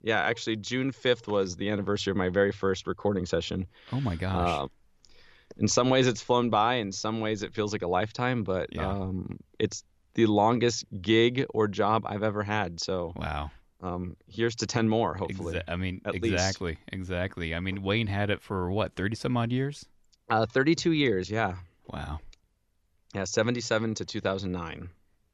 Yeah, actually, June 5th was the anniversary of my very first recording session. Oh, my gosh. Uh, in some ways, it's flown by. In some ways, it feels like a lifetime, but yeah. um, it's the longest gig or job I've ever had. So, wow. Um, here's to 10 more, hopefully. Exa- I mean, at exactly, least. exactly. I mean, Wayne had it for what, 30 some odd years? Uh, 32 years, yeah. Wow. Yeah, 77 to